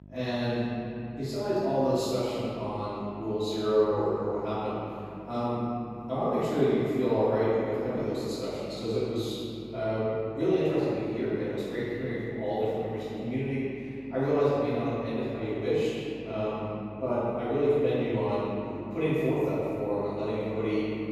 And besides all the discussion on Rule Zero or, or what happened, um, I want to make sure that you feel all right about having those discussions because it was uh, really interesting to hear and it was great hearing from all different members of the community. I realize it may not have ended how you wished, um, but I really commend you on putting forth that forum and letting everybody